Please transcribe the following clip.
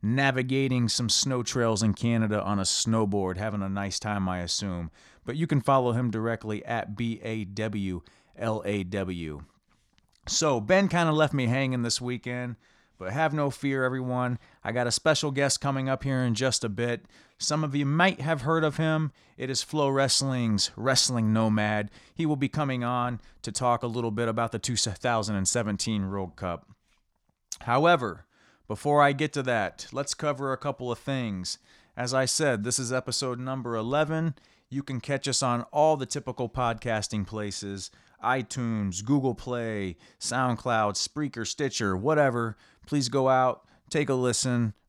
navigating some snow trails in Canada on a snowboard, having a nice time, I assume. But you can follow him directly at B A W L A W. So, Ben kind of left me hanging this weekend. But have no fear, everyone. I got a special guest coming up here in just a bit. Some of you might have heard of him. It is Flow Wrestling's Wrestling Nomad. He will be coming on to talk a little bit about the 2017 World Cup. However, before I get to that, let's cover a couple of things. As I said, this is episode number 11. You can catch us on all the typical podcasting places: iTunes, Google Play, SoundCloud, Spreaker, Stitcher, whatever please go out take a listen